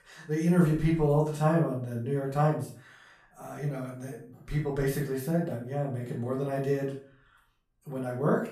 They interview people all the time on the New York Times, uh, you know, and they, people basically said, I'm, "Yeah, I'm making more than I did when I